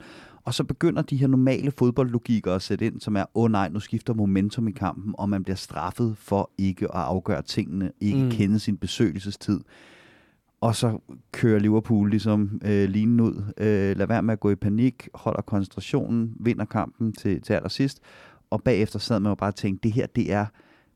Og så begynder de her normale fodboldlogikker at sætte ind, som er, åh oh nej, nu skifter momentum i kampen, og man bliver straffet for ikke at afgøre tingene, ikke mm. kende sin besøgelsestid. Og så kører liverpool ligesom øh, lige ud. Øh, lad være med at gå i panik, holder koncentrationen, vinder kampen til, til allersidst. Og bagefter sad man jo bare og tænkte, det her det er